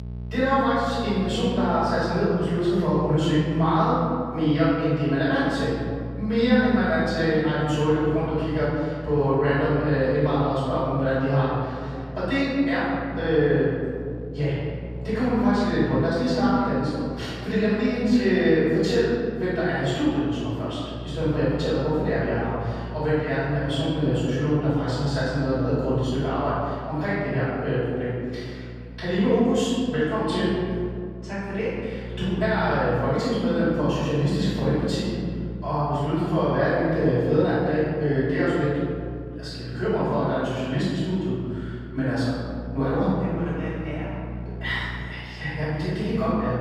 Det er der jo faktisk en person, der har sat sig ned og besluttet sig for at undersøge meget mere end det, man er vant til. Mere end man er vant til en Eidensøje, der går rundt og kigger på random øh, indvandrere, og spørger dem, hvordan de har det. Og det er, øh, ja, det kommer vi faktisk lidt ind på. Lad os lige starte et andet sted. Fordi lad mig lige øh, fortælle, hvem der er i studiet hos mig først, i stedet for at jeg fortæller, hvorfor det er, vi er her, og hvem det er, den her person, øh, sociologen, der faktisk har sat sig ned og lavet et grundigt stykke arbejde omkring det her øh, problem. Halime August, velkommen til. Tak for det. Du er folketingsmedlem for Socialistisk Folkeparti, og har besluttet for at være i mit øh, fæderland i dag. Øh, det er jo sådan lidt, jeg altså lidt bekymret for, at der er en socialist i studiet. Men altså, nu er du her. Det må da være en ære. Jeg ikke, ja, ja det, det, kan godt være.